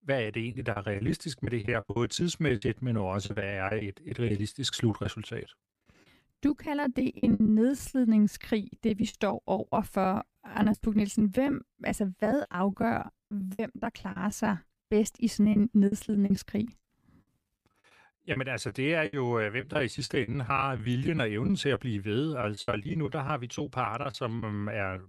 hvad er det egentlig der er realistisk med det her både tidsmæssigt, men også hvad er et et realistisk slutresultat? Du kalder det en nedslidningskrig, det vi står over for. Anders Pugnelsen, hvem altså hvad afgør hvem der klarer sig bedst i sådan en nedslidningskrig? Jamen altså, det er jo, hvem der i sidste ende har viljen og evnen til at blive ved. Altså lige nu, der har vi to parter, som um, er